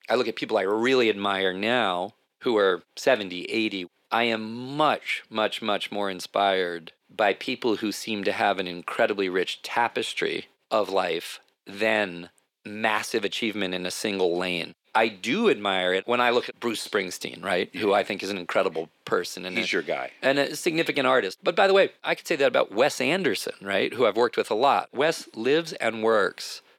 I look at people I really admire now who are 70, 80. I am much, much, much more inspired by people who seem to have an incredibly rich tapestry of life than massive achievement in a single lane i do admire it when i look at bruce springsteen, right? Yeah. who i think is an incredible person. And he's a, your guy. and a significant artist. but by the way, i could say that about wes anderson, right? who i've worked with a lot. wes lives and works